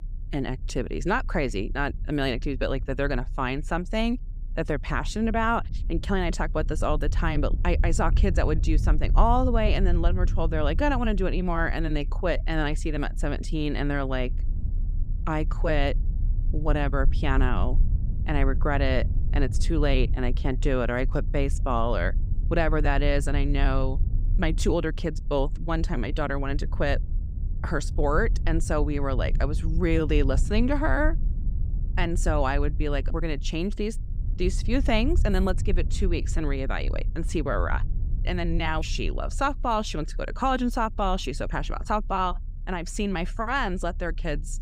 in activities, not crazy, not a million activities, but like that they're going to find something that they're passionate about. And Kelly and I talk about this all the time, but I, I saw kids that would do something all the way. And then when we we're told they're like, I don't want to do it anymore. And then they quit. And then I see them at 17 and they're like, I quit whatever piano and I regret it and it's too late and I can't do it or I quit baseball or whatever that is. And I know my two older kids both one time my daughter wanted to quit her sport and so we were like i was really listening to her and so i would be like we're going to change these these few things and then let's give it 2 weeks and reevaluate and see where we're at and then now she loves softball she wants to go to college in softball she's so passionate about softball and i've seen my friends let their kids